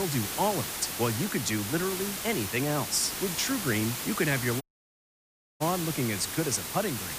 do all of it, while well, you can do literally anything else. With True Green, you can have your lawn looking as good as a putting